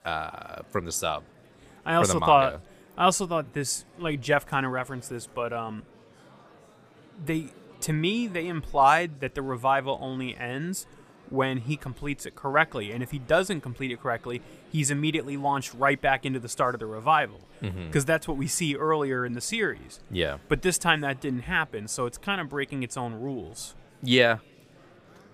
from the sub. I also thought manga. I also thought this like Jeff kinda referenced this, but um they to me they implied that the revival only ends when he completes it correctly and if he doesn't complete it correctly he's immediately launched right back into the start of the revival because mm-hmm. that's what we see earlier in the series yeah but this time that didn't happen so it's kind of breaking its own rules yeah